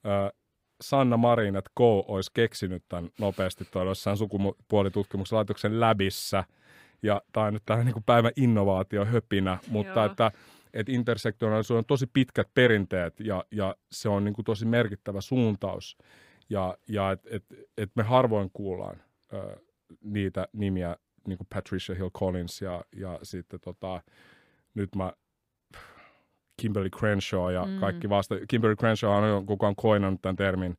ö, Sanna marinat K. olisi keksinyt tämän nopeasti tuollaisessa sukupuolitutkimuksen laitoksen läbissä tai nyt tällainen niin päivän innovaatio höpinä, mutta Joo. että että on tosi pitkät perinteet, ja, ja se on niinku tosi merkittävä suuntaus. Ja, ja et, et, et me harvoin kuullaan ö, niitä nimiä, niinku Patricia Hill Collins ja, ja sitten tota, nyt mä, pff, Kimberly Crenshaw ja mm. kaikki vasta, Kimberly Crenshaw on kukaan koinannut tämän termin.